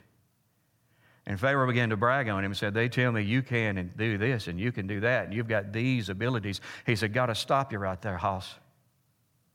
And Pharaoh began to brag on him and said, They tell me you can and do this and you can do that and you've got these abilities. He said, Gotta stop you right there, Haas.